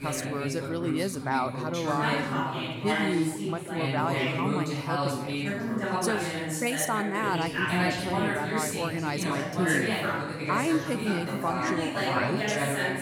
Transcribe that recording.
it really is about how do I give you much more value? How am I helping you? So based on that, I can kind of tell you about how I organize my team. I am taking a functional approach.